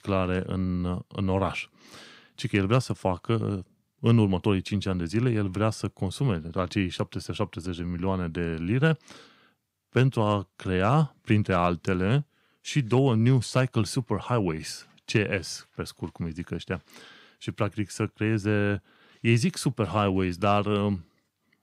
în, în oraș. Ci că el vrea să facă, în următorii 5 ani de zile, el vrea să consume acei 770 de milioane de lire pentru a crea printre altele și două New Cycle Super Highways CS, pe scurt, cum îi zic ăștia. Și practic să creeze ei zic super highways, dar